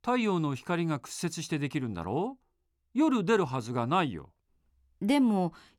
太陽の光が屈折してできるんだろう夜出るはずがないよでも